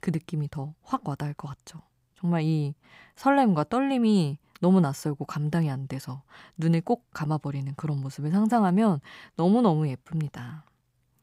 그 느낌이 더확 와닿을 것 같죠. 정말 이 설렘과 떨림이 너무 낯설고 감당이 안 돼서 눈을 꼭 감아버리는 그런 모습을 상상하면 너무너무 예쁩니다.